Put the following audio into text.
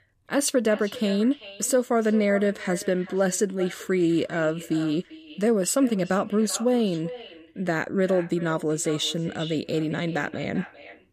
as for deborah kane so far the narrative has been blessedly free of the there was something about bruce wayne that riddled the novelization of the 89 batman